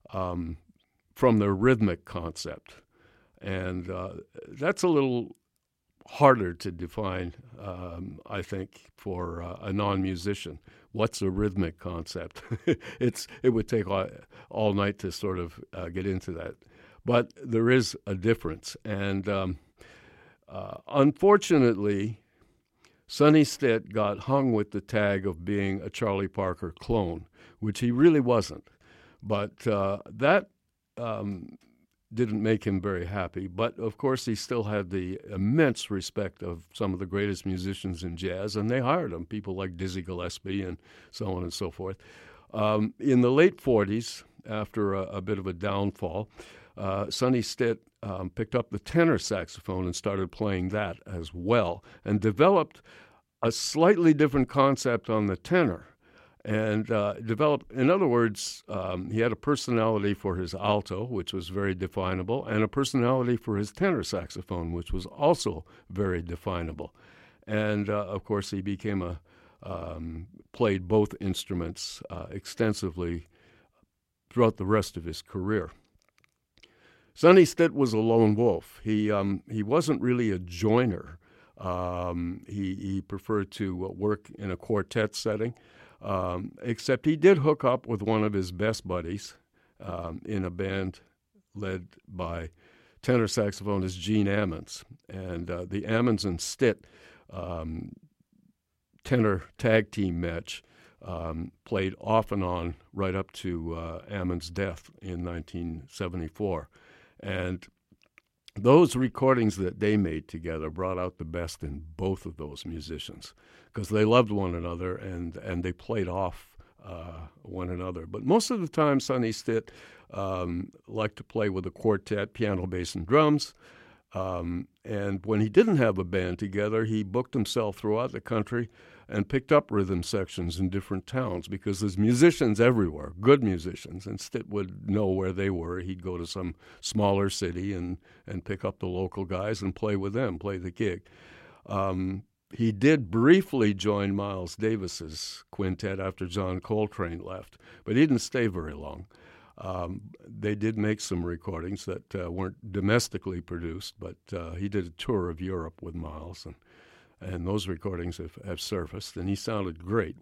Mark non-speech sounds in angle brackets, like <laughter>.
um, from their rhythmic concept. And uh, that's a little harder to define, um, I think, for uh, a non-musician. What's a rhythmic concept? <laughs> it's It would take all, all night to sort of uh, get into that. But there is a difference. And um, uh, unfortunately, Sonny Stitt got hung with the tag of being a Charlie Parker clone, which he really wasn't. But uh, that. Um, didn't make him very happy, but of course he still had the immense respect of some of the greatest musicians in jazz, and they hired him, people like Dizzy Gillespie and so on and so forth. Um, in the late 40s, after a, a bit of a downfall, uh, Sonny Stitt um, picked up the tenor saxophone and started playing that as well, and developed a slightly different concept on the tenor. And uh, developed, in other words, um, he had a personality for his alto, which was very definable, and a personality for his tenor saxophone, which was also very definable. And uh, of course, he became a um, played both instruments uh, extensively throughout the rest of his career. Sonny Stitt was a lone wolf. He um, he wasn't really a joiner. Um, he, he preferred to uh, work in a quartet setting. Um, except he did hook up with one of his best buddies um, in a band led by tenor saxophonist Gene Ammons. And uh, the Ammons and Stitt um, tenor tag team match um, played off and on right up to uh, Ammons' death in 1974. And those recordings that they made together brought out the best in both of those musicians. Because they loved one another and, and they played off uh, one another. But most of the time, Sonny Stitt um, liked to play with a quartet, piano, bass, and drums. Um, and when he didn't have a band together, he booked himself throughout the country and picked up rhythm sections in different towns because there's musicians everywhere, good musicians, and Stitt would know where they were. He'd go to some smaller city and, and pick up the local guys and play with them, play the gig. Um, he did briefly join miles davis's quintet after john coltrane left but he didn't stay very long um, they did make some recordings that uh, weren't domestically produced but uh, he did a tour of europe with miles and, and those recordings have, have surfaced and he sounded great